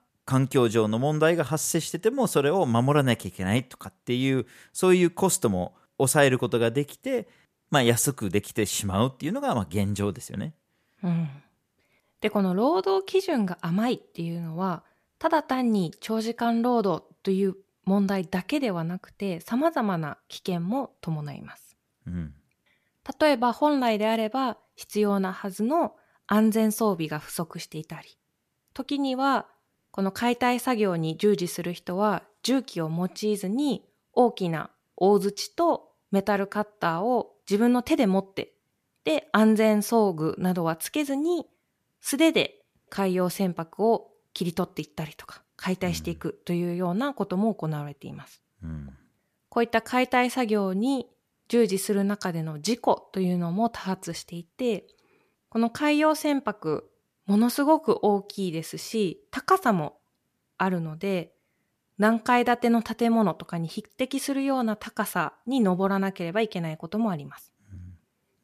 環境上の問題が発生してても、それを守らなきゃいけないとかっていう。そういうコストも抑えることができて、まあ、安くできてしまうっていうのがまあ現状ですよね。うんで、この労働基準が甘いっていうのは、ただ単に長時間労働という問題だけではなくて、様々な危険も伴います。うん、例えば本来であれば必要なはずの。安全装備が不足していたり時にはこの解体作業に従事する人は重機を用いずに大きな大槌とメタルカッターを自分の手で持ってで安全装具などはつけずに素手で海洋船舶を切り取っていったりとか解体していくというようなことも行われていますこういった解体作業に従事する中での事故というのも多発していてこの海洋船舶、ものすごく大きいですし、高さもあるので、何階建ての建物とかに匹敵するような高さに登らなければいけないこともあります